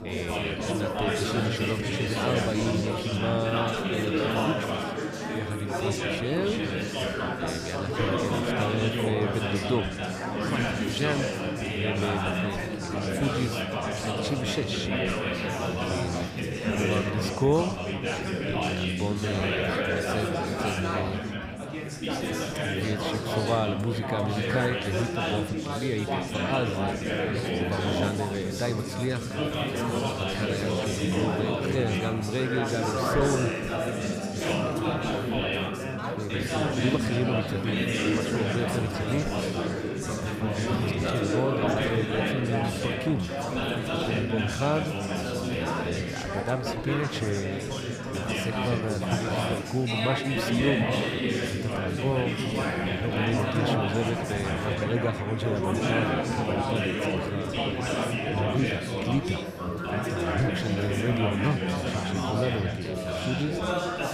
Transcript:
בשנת 93-94 היא מקימה את הפוג'יז יחד עם פרס מישל ומיד לאחר מכן מצטרף בן דודו וייקליף ז'אן, והם מקימים את הפוג'יז בשנת 96. הם מוציאים את אלבומם The Score, אלבום יוצא ובעצם מביא איזושהי בשורה למוזיקה האמריקאית, להיפ-הופ באופן כללי, ההיפ-הופ כבר אז, מדובר בז'אנר די מצליח, אבל כאן היה איזשהו חיבור אחר, גם עם רגי, גם עם סול, וגם מיקומים אחרים במצעדים, כבר משהו הרבה יותר רציני, והפוג'יז מצליחים מאוד, אבל בעצם מתפרקים אחרי אלבום אחד. והאגדה מספרת שלמעשה כבר הפוג'יז התפרקו ממש עם סיום הקלטת האלבום. לורי ניל הודיעה שהיא עוזבת וממש ברגע האחרון שלה באולפן, באולפן היא הצליחה, היא הורידה, הקליטה את ההוק של Ready or Not, אשר שכולנו מכירים, של הפוג'יז.